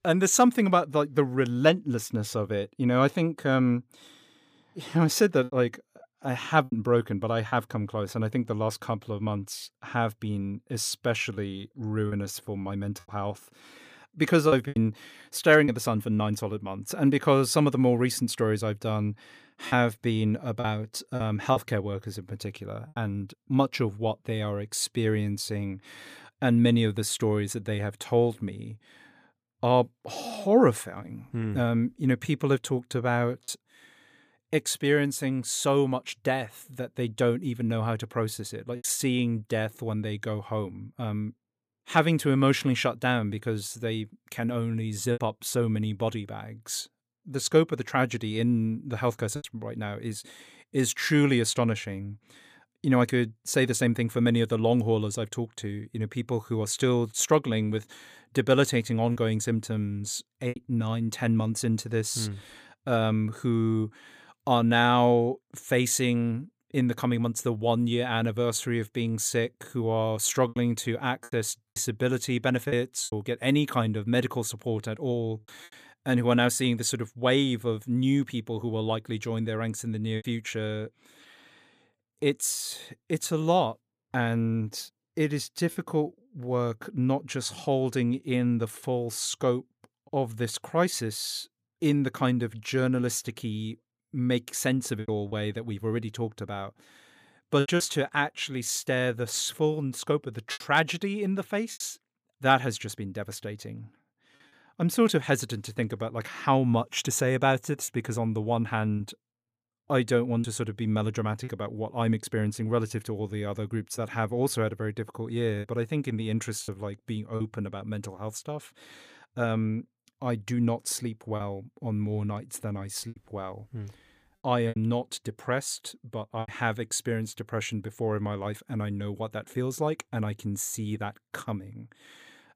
And there's something about like the relentlessness of it. You know, I think um, you know, I said that like. I haven't broken, but I have come close. And I think the last couple of months have been especially ruinous for my mental health because I've been staring at the sun for nine solid months. And because some of the more recent stories I've done have been about um, healthcare workers in particular and much of what they are experiencing. And many of the stories that they have told me are horrifying. Mm. Um, you know, people have talked about. Experiencing so much death that they don't even know how to process it, like seeing death when they go home, um, having to emotionally shut down because they can only zip up so many body bags. The scope of the tragedy in the healthcare system right now is is truly astonishing. You know, I could say the same thing for many of the long haulers I've talked to. You know, people who are still struggling with debilitating ongoing symptoms, eight, nine, ten months into this, mm. um, who are now facing in the coming months the 1 year anniversary of being sick who are struggling to access disability benefits or get any kind of medical support at all and who are now seeing the sort of wave of new people who will likely join their ranks in the near future it's it's a lot and it is difficult work not just holding in the full scope of this crisis in the kind of journalistic Make sense of it all way that we've already talked about, but just to actually stare the full scope of the tragedy in the face—that has just been devastating. I'm sort of hesitant to think about like how much to say about it because, on the one hand, I don't want to sort of be melodramatic about what I'm experiencing relative to all the other groups that have also had a very difficult year. But I think, in the interest of like being open about mental health stuff, um, I do not sleep well on more nights than I sleep well. Mm. I am not depressed, but I have experienced depression before in my life, and I know what that feels like. And I can see that coming.